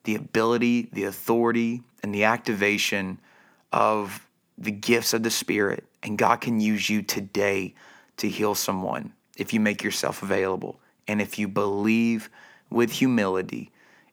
the ability, the authority, and the activation. Of the gifts of the Spirit, and God can use you today to heal someone if you make yourself available and if you believe with humility